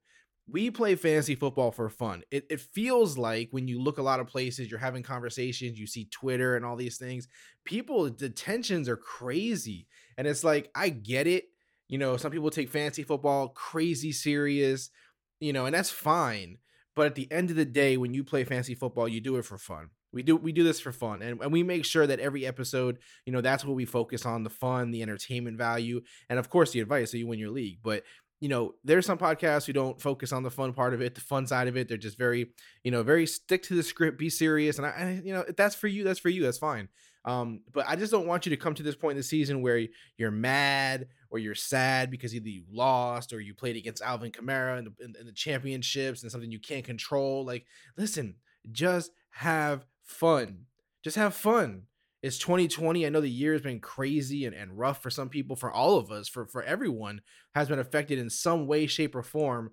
we play fantasy football for fun. It it feels like when you look a lot of places, you're having conversations, you see Twitter and all these things. People, the tensions are crazy. And it's like I get it. You know, some people take fancy football crazy serious, you know, and that's fine. But at the end of the day, when you play fancy football, you do it for fun. We do we do this for fun. And and we make sure that every episode, you know, that's what we focus on, the fun, the entertainment value, and of course the advice so you win your league. But you know, there's some podcasts who don't focus on the fun part of it, the fun side of it, they're just very, you know, very stick to the script, be serious. And I, I you know, if that's for you, that's for you. That's fine. Um, but I just don't want you to come to this point in the season where you're mad. Or you're sad because either you lost or you played against Alvin Kamara in the, in, in the championships and something you can't control. Like, listen, just have fun. Just have fun. It's 2020. I know the year has been crazy and, and rough for some people, for all of us, for, for everyone has been affected in some way, shape, or form